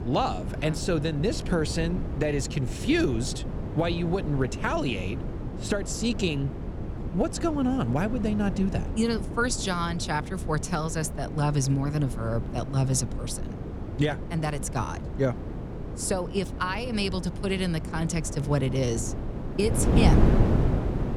love. Yeah. And so then this person that is confused why you wouldn't retaliate, starts seeking what's going on? Why would they not do that? You know, first John chapter four tells us that love is more than a verb, that love is a person, yeah, and that it's God. yeah. So if I am able to put it in the context of what it is, it's him.